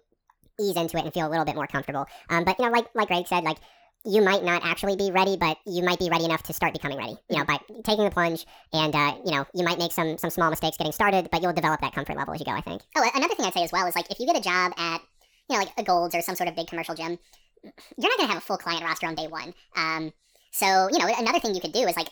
ease into it and feel a little bit more comfortable. Um, but you know, like, like Greg said, like, you might not actually be ready, but you might be ready enough to start becoming ready mm-hmm. you know by taking the plunge and uh, you know you might make some some small mistakes getting started, but you'll develop that comfort level as you go, I think Oh, a- another thing I'd say as well is like if you get a job at you know like a Golds or some sort of big commercial gym, you're not going to have a full client roster on day one um so, you know, another thing you could do is like